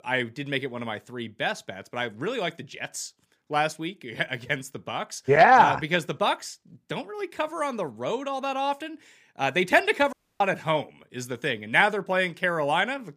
I did make it one of my three best bets, but I really like the Jets last week against the Bucks. Yeah, uh, because the Bucks don't really cover on the road all that often. Uh, they tend to cover lot at home, is the thing, and now they're playing Carolina.